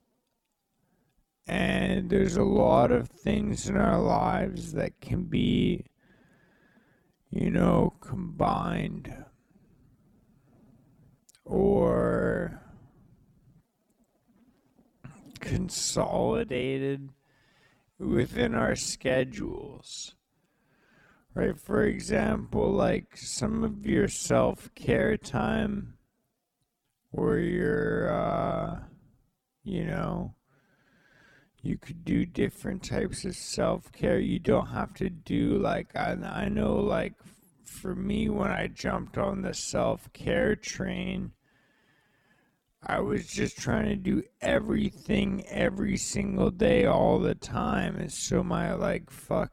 and there's a lot of things in our lives that can be you know combined or consolidated within our schedules right for example like some of your self care time or your uh, you know you could do different types of self care you don't have to do like I, I know like for me when i jumped on the self care train I was just trying to do everything every single day all the time. And so my like